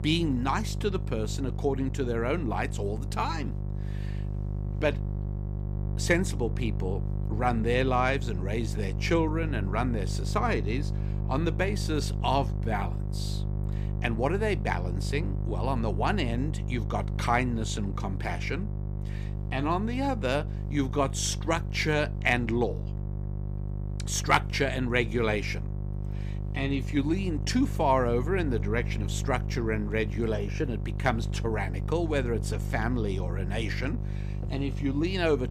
being nice to the person according to their own lights all the time but sensible people run their lives and raise their children and run their societies on the basis of balance and what are they balancing well on the one end you've got kindness and compassion and on the other you've got structure and law structure and regulation and if you lean too far over in the direction of structure and regulation, it becomes tyrannical, whether it's a family or a nation. And if you lean over